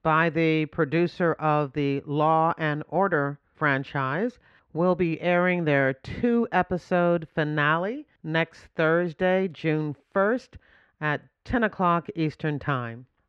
by the producer of the Law and Order franchise, will be airing their two episode finale next Thursday, June 1st, at 10 o'clock Eastern Time.